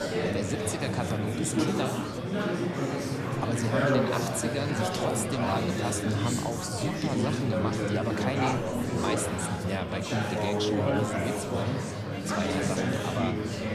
Der 70er-Katalog ist Killer aber sie haben in den 80ern sich trotzdem angepasst und haben auch super Sachen gemacht, die aber keine meistens naja, bei Cool and the Gang schon riesen Hits wurden, zwei, drei Sachen, aber